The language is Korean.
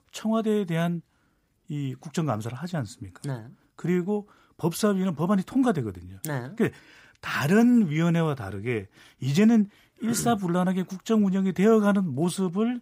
청와대에 대한 이~ 국정감사를 하지 않습니까 네. 그리고 법사위는 법안이 통과되거든요 네. 그~ 그러니까 다른 위원회와 다르게 이제는 일사불란하게 국정운영이 되어가는 모습을